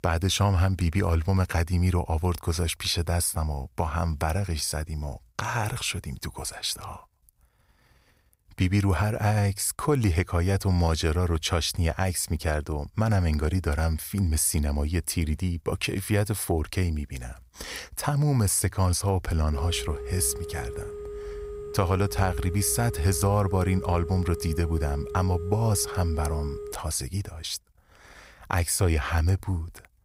بعد شام هم بیبی بی آلبوم قدیمی رو آورد گذاشت پیش دستم و با هم برقش زدیم و غرق شدیم تو گذشته بیبی بی رو هر عکس کلی حکایت و ماجرا رو چاشنی عکس میکرد و منم انگاری دارم فیلم سینمایی تیریدی با کیفیت فورکی میبینم تموم سکانس ها و پلان هاش رو حس میکردم تا حالا تقریبی صد هزار بار این آلبوم رو دیده بودم اما باز هم برام تازگی داشت عکسای همه بود